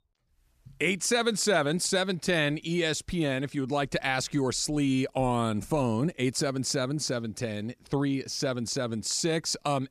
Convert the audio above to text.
877-710 espn if you would like to ask your slee on phone 877-710-3776 um,